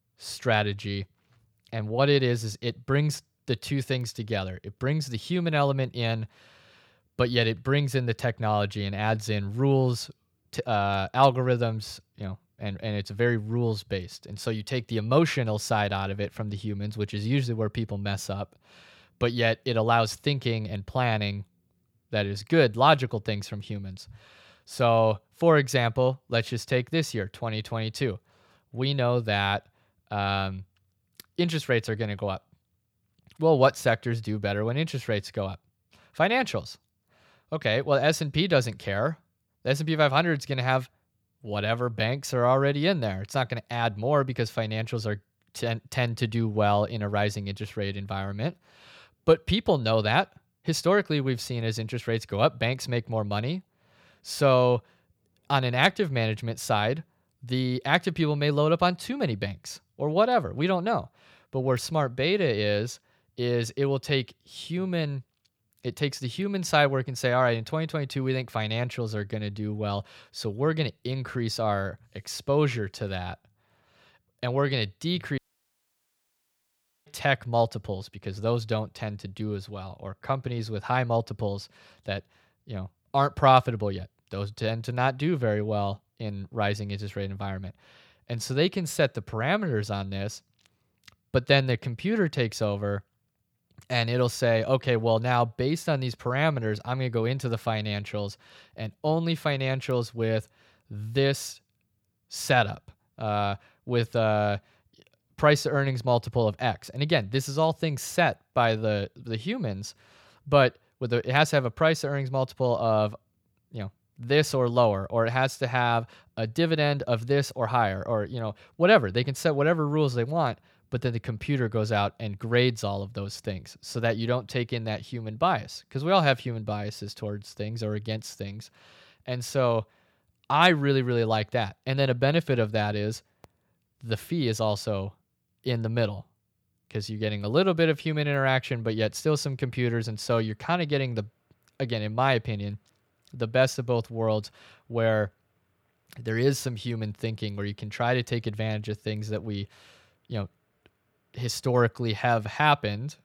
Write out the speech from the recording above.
strategy and what it is is it brings the two things together. It brings the human element in but yet it brings in the technology and adds in rules to, uh, algorithms you know and and it's very rules based And so you take the emotional side out of it from the humans, which is usually where people mess up but yet it allows thinking and planning that is good logical things from humans. So, for example, let's just take this year, 2022. We know that um, interest rates are going to go up. Well, what sectors do better when interest rates go up? Financials. Okay. Well, S and P doesn't care. The S and P 500 is going to have whatever banks are already in there. It's not going to add more because financials are t- tend to do well in a rising interest rate environment. But people know that historically, we've seen as interest rates go up, banks make more money. So on an active management side, the active people may load up on too many banks or whatever. We don't know. But where smart beta is is it will take human it takes the human side where it can say all right, in 2022 we think financials are going to do well, so we're going to increase our exposure to that. And we're going to decrease high tech multiples because those don't tend to do as well or companies with high multiples that, you know, aren't profitable yet. Those tend to not do very well in rising interest rate environment, and so they can set the parameters on this, but then the computer takes over, and it'll say, okay, well now based on these parameters, I'm going to go into the financials and only financials with this setup, uh, with a price to earnings multiple of X. And again, this is all things set by the the humans, but with the, it has to have a price to earnings multiple of, you know. This or lower, or it has to have a dividend of this or higher, or you know, whatever they can set, whatever rules they want, but then the computer goes out and grades all of those things so that you don't take in that human bias because we all have human biases towards things or against things, and so I really, really like that. And then a benefit of that is the fee is also in the middle because you're getting a little bit of human interaction, but yet still some computers, and so you're kind of getting the again, in my opinion the best of both worlds where there is some human thinking where you can try to take advantage of things that we you know historically have happened